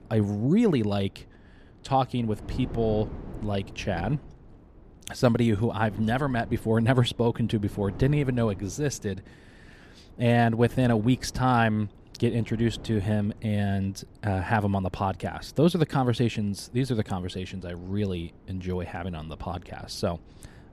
I really like talking with people like Chad, somebody who I've never met before, never spoken to before, didn't even know existed. And within a week's time, get introduced to him and uh, have him on the podcast. Those are the conversations, these are the conversations I really enjoy having on the podcast. So.